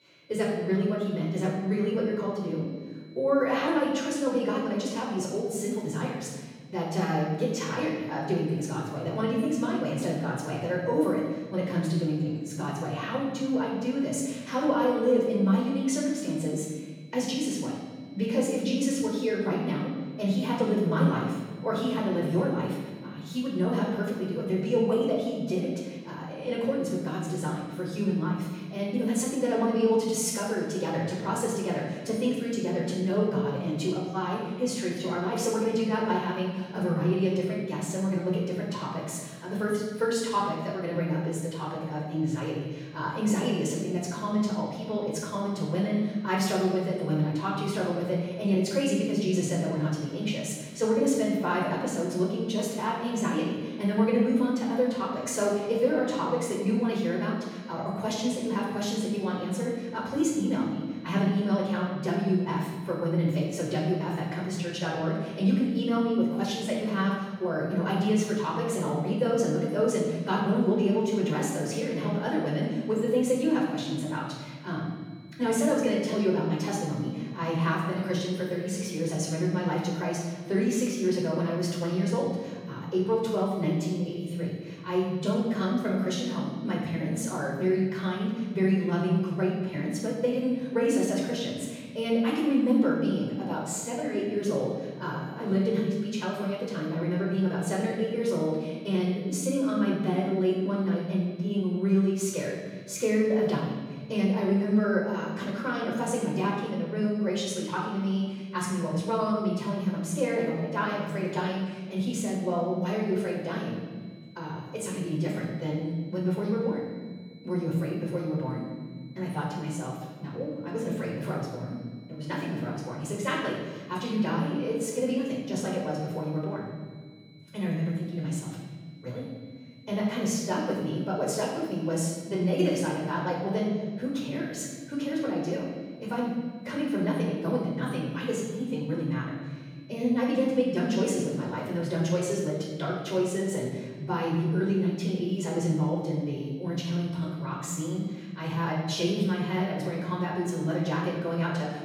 Is that really what he meant? Is that really what you're called to do? Or, how do I trust and obey God when I just have these old sinful desires that uh, get tired of doing things God's way, that want to do things my way instead of God's way, that are over it when it comes to doing things God's way? How do I do this? How do I live in my unique circumstances as Jesus would? Because if Jesus were here right now and he had to live my life or he had to live your life, uh, he would know how to perfectly do it. There'd be a way that he did it uh, in accordance with God's design for human life, and you know that's something that I want to be able to discover together, to process together, to think through together, to know God, and to apply His truth to our life. So we're going to do that by having a variety of different guests, and we're going to look at different topics. Uh, the first first topic that we're going to bring up is the topic of anxiety. Uh, anxiety is something that's common to all people. It's common to women. I've struggled with it. The women I talk to struggle with it. And yet it's crazy because Jesus said that we're not to be anxious. So we're going to spend five episodes looking just at anxiety. And then we're going to move on to other topics. So if there are topics that you want to hear about uh, or questions that you have, questions that you want answered, uh, please email me. I have an email account, WF for women in faith so wf at compasschurch.org and you can email me with questions that you have or you know ideas for topics and I'll read those and look at those and God willing we'll be able to address those here and help other women with the things that you have questions about um, now I said I was going to tell you about my testimony I have been a Christian for 36 years I surrendered my life to Christ 36 years ago when I was 20 years old uh, April 12th, 1983. I don't come from a Christian home. My parents are very kind, very loving, great parents, but they didn't raise us as Christians. And I can remember being about seven or eight years old. Uh, I lived in Huntington Beach, California at the time. I remember being about seven or eight years old and sitting on my bed late one night and being really scared, scared of dying. And I remember uh, kind of crying or fussing. My dad came in the room, graciously talking to me, asking me what was wrong, me telling him, I'm scared, I don't want to die, I'm afraid of dying. And he said, Well, why are you afraid of dying? Uh, it's not going to be any different than when before you were born. Were you afraid before you were born? And I thought to myself, No, I wasn't afraid before I was born. There was nothing before I was born. He said, exactly. After you die, it's going to be nothing, just like it was before you were born. And I remember thinking to myself, really? And that kind of stuck with me. But what stuck with me was the negative side of that like, well, then who cares? Who cares what I do? If I'm coming from nothing and going to nothing, why does anything really matter? And I began to make dumb choices with my life, and those dumb choices led to dark choices. And by the early 1980s, I was involved in the Orange County punk rock scene. I had shaved my head, I was wearing combat boots and a leather jacket, and going out to